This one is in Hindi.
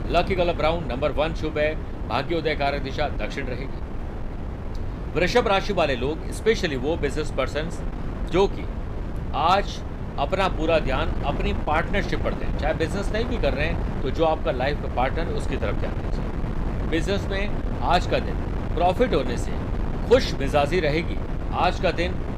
लकी ब्राउन नंबर वन शुभ है भाग्योदय कार्य दिशा दक्षिण रहेगी वृषभ राशि वाले लोग स्पेशली वो बिजनेस पर्सन जो कि आज अपना पूरा ध्यान अपनी पार्टनरशिप पर दें चाहे बिजनेस नहीं भी कर रहे हैं तो जो आपका लाइफ में पार्टनर है उसकी तरफ ध्यान दीजिए बिजनेस में आज का दिन प्रॉफिट होने से खुश मिजाजी रहेगी आज का दिन